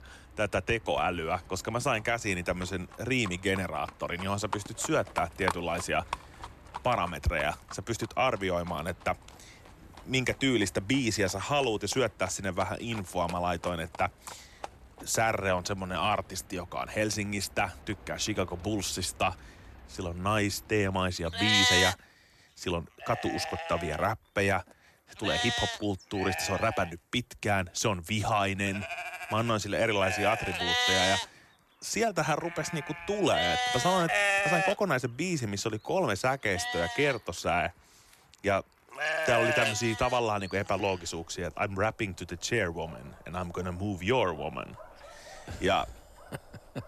tätä tekoälyä, koska mä sain käsiini tämmöisen riimigeneraattorin, johon sä pystyt syöttää tietynlaisia parametreja. Sä pystyt arvioimaan, että minkä tyylistä biisiä sä haluut ja syöttää sinne vähän infoa. Mä laitoin, että Särre on semmoinen artisti, joka on Helsingistä, tykkää Chicago Bullsista. Sillä on naisteemaisia nice biisejä. Silloin katuuskottavia räppejä, se tulee hip-hop-kulttuurista, se on räpännyt pitkään, se on vihainen, mä annoin sille erilaisia attribuutteja ja sieltähän rupesi niinku tulemaan. Et mä sanoin, että mä sain kokonaisen biisin, missä oli kolme säkeistöä kertosää. Ja täällä oli tämmöisiä tavallaan niinku epäloogisuuksia, että I'm rapping to the chairwoman and I'm gonna move your woman. Ja